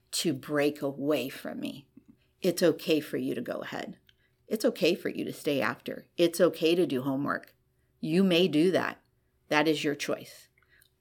to break away from me. It's okay for you to go ahead. It's okay for you to stay after. It's okay to do homework. You may do that. That is your choice.